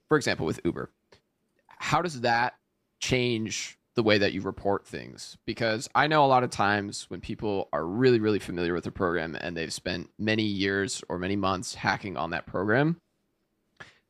for example with Uber. How does that change the way that you report things? Because I know a lot of times when people are really, really familiar with a program and they've spent many years or many months hacking on that program,